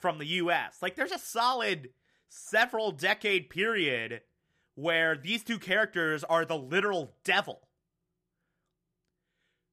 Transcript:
the US. Like, there's a solid several decade period where these two characters are the literal devil.